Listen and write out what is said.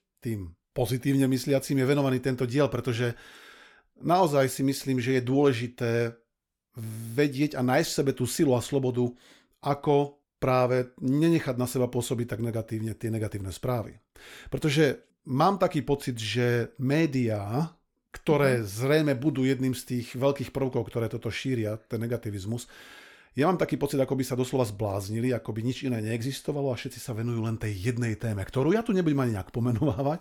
tým pozitívne mysliacím je venovaný tento diel, pretože naozaj si myslím, že je dôležité vedieť a nájsť v sebe tú silu a slobodu, ako práve nenechať na seba pôsobiť tak negatívne tie negatívne správy. Pretože mám taký pocit, že médiá ktoré uh-huh. zrejme budú jedným z tých veľkých prvkov, ktoré toto šíria, ten negativizmus. Ja mám taký pocit, ako by sa doslova zbláznili, ako by nič iné neexistovalo a všetci sa venujú len tej jednej téme, ktorú ja tu nebudem ani nejak pomenúvať,